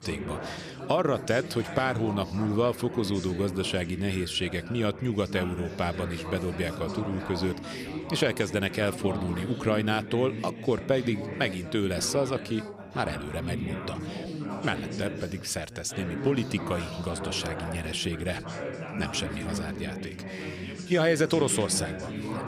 Arra tett, hogy pár hónap múlva a fokozódó gazdasági nehézségek miatt Nyugat-Európában is bedobják a törülközőt, és elkezdenek elfordulni Ukrajnától, akkor pedig megint ő lesz az, aki már előre megmondta. Mellette pedig szertesz némi politikai, gazdasági nyereségre. Nem semmi hazárdjáték. Mi a helyzet Oroszországban? A